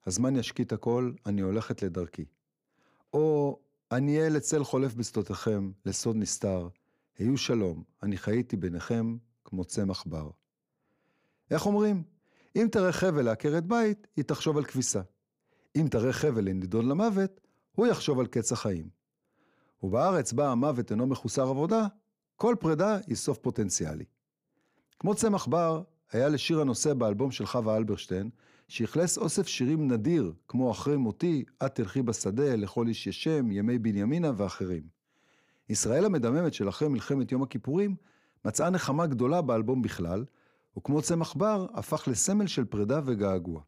הזמן ישקיט הכל, אני הולכת לדרכי", או "אני אהיה לצל חולף בשדותיכם, לסוד נסתר". היו שלום, אני חייתי ביניכם כמו צמח בר. איך אומרים? אם תראה חבל לעקרת בית, היא תחשוב על כביסה. אם תראה חבל לנידון למוות, הוא יחשוב על קץ החיים. ובארץ בה המוות אינו מחוסר עבודה, כל פרידה היא סוף פוטנציאלי. כמו צמח בר, היה לשיר הנושא באלבום של חווה אלברשטיין, שאכלס אוסף שירים נדיר, כמו אחרי מותי, את תלכי בשדה, לכל איש יש שם, ימי בנימינה ואחרים. ישראל המדממת של אחרי מלחמת יום הכיפורים מצאה נחמה גדולה באלבום בכלל, וכמו צמח בר, הפך לסמל של פרידה וגעגוע.